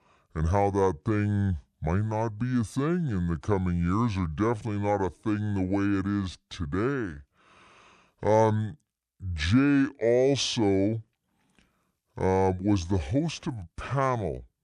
and how that thing might not be a thing in the coming years or definitely not a thing the way it is today. Um, Jay also uh, was the host of a panel